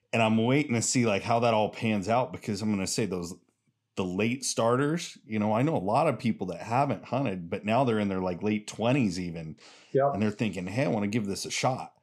And I'm waiting to see like how that all pans out because I'm going to say those. The late starters, you know, I know a lot of people that haven't hunted, but now they're in their like late 20s, even. Yeah. And they're thinking, hey, I want to give this a shot.